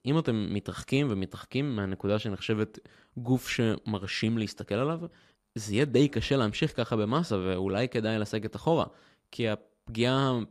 אם אתם מתרחקים ומתרחקים מהנקודה שנחשבת גוף שמרשים להסתכל עליו, זה יהיה די קשה להמשיך ככה במאסה ואולי כדאי לסגת אחורה. כי הפגיעה